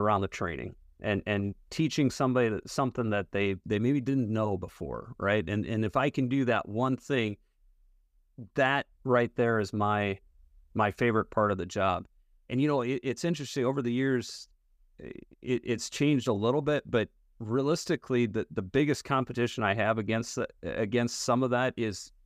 the training. And, and teaching somebody something that they they maybe didn't know before, right? And and if I can do that one thing, that right there is my my favorite part of the job. And you know, it, it's interesting over the years, it, it's changed a little bit. But realistically, the the biggest competition I have against the, against some of that is